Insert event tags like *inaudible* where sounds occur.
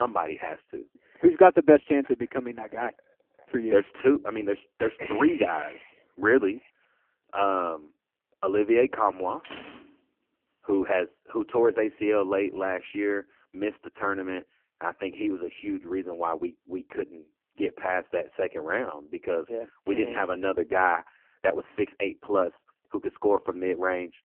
has to who's got the best chance of becoming that guy for you there's two i mean there's there's three guys *laughs* really um olivier camwa who has who tore his ACL late last year missed the tournament i think he was a huge reason why we we couldn't get past that second round because yeah. we mm. didn't have another guy that was 6 8 plus who could score from mid range